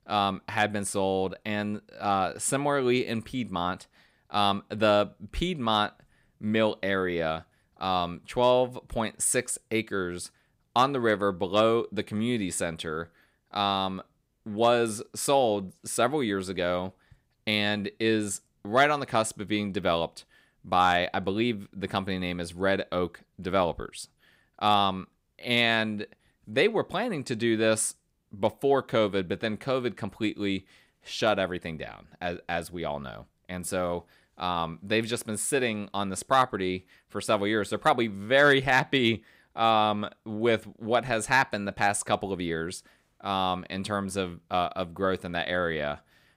Um, had been sold. And uh, similarly in Piedmont, um, the Piedmont Mill area, um, 12.6 acres on the river below the community center, um, was sold several years ago and is right on the cusp of being developed by, I believe, the company name is Red Oak Developers. Um, and they were planning to do this before covid but then covid completely shut everything down as, as we all know and so um, they've just been sitting on this property for several years they're probably very happy um, with what has happened the past couple of years um, in terms of uh, of growth in that area